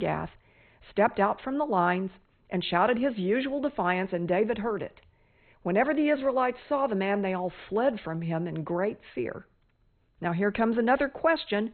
stepped out from the lines and shouted his usual defiance, and David heard it. Whenever the Israelites saw the man, they all fled from him in great fear. Now, here comes another question.